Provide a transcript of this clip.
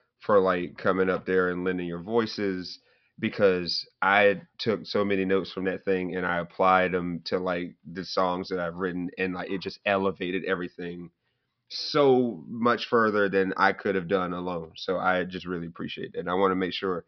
for like coming up there and lending your voices because I took so many notes from that thing and I applied them to like the songs that I've written and like it just elevated everything so much further than I could have done alone. So I just really appreciate that. I want to make sure